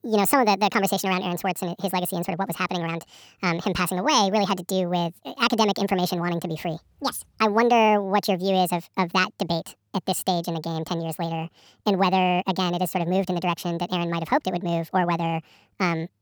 you know some of the the conversation around aaron swartz and his legacy and sort of what was happening around um, him passing away really had to do with academic information wanting to be free yes i wonder what your view is of of that debate at this stage in the game 10 years later and whether again it has sort of moved in the direction that aaron might have hoped it would move or whether um,